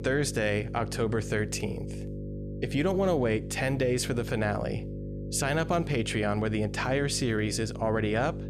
Thursday, October 13th. If you don't want to wait 10 days for the finale, sign up on Patreon where the entire series is already up